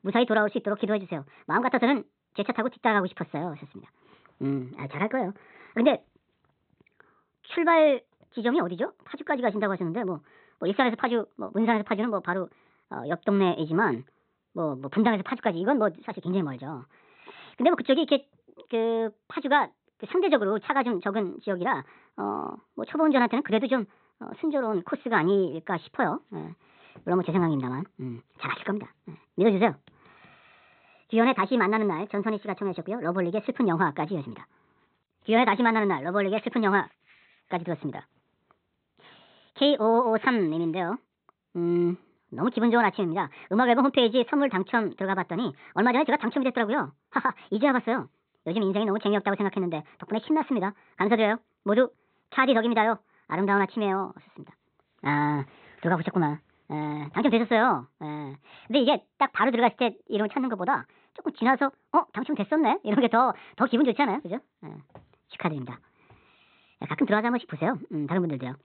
무사히 돌아올 수 있도록 기도해 주세요. 마음 같아서는 제차 타고 뒤따라 가고 싶었어요. 하셨습니다. 음, 잘할 거예요. 근데, 출발 지점이 어디죠? 파주까지 가신다고 하셨는데, 뭐, 뭐, 일산에서 파주, 뭐, 문산에서 파주는 뭐, 바로, 어, 옆 동네이지만, 음. 뭐, 뭐, 분당에서 파주까지, 이건 뭐, 사실 굉장히 멀죠. 근데 뭐, 그쪽이 이렇게, 그, 파주가, 그, 상대적으로 차가 좀 적은 지역이라, 어, 뭐, 초보 운전한테는 그래도 좀, 어, 순조로운 코스가 아닐까 싶어요. 예. 물론 뭐, 제 생각입니다만. 음, 잘 아실 겁니다. 예. 믿어주세요. 귀현의 다시 만나는 날, 전선희 씨가 청해주셨고요. 러블릭의 슬픈 영화까지 이어집니다. 위원의 다시 만나는 날러브홀릭의 슬픈 영화까지 들었습니다. K O O 3 님인데요, 음 너무 기분 좋은 아침입니다. 음악 앨범 홈페이지 선물 당첨 들어가 봤더니 얼마 전에 제가 당첨이 됐더라고요. 하하 이제야 봤어요. 요즘 인생이 너무 재미없다고 생각했는데 덕분에 신났습니다. 감사드려요. 모두 차디 덕입니다요. 아름다운 아침이에요. 좋습니다 아, 들어가 보셨구나. 에, 당첨되셨어요. 에, 근데 이게 딱 바로 들어갔을 때 이름을 찾는 것보다 조금 지나서, 어, 당첨됐었네? 이런 게 더, 더 기분 좋지 않아요? 그죠? 에, 축하드립니다. 가끔 들어가서한 번씩 보세요. 음, 다른 분들도요.